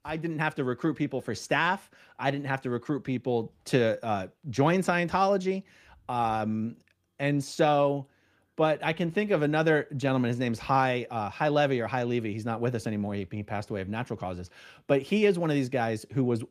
i didn't have to recruit people for staff i didn't have to recruit people to uh, join scientology um, and so but i can think of another gentleman his name's high uh, high levy or high levy he's not with us anymore he, he passed away of natural causes but he is one of these guys who was